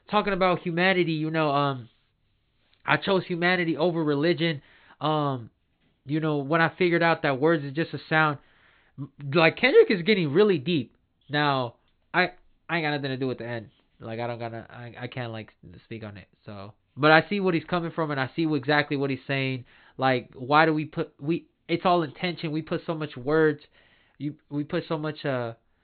talking about humanity you know um i chose humanity over religion um you know when i figured out that words is just a sound like kendrick is getting really deep now i i ain't got nothing to do with the end like i don't gotta i, I can't like speak on it so But I see what he's coming from, and I see exactly what he's saying. Like, why do we put we? It's all intention. We put so much words, you. We put so much uh,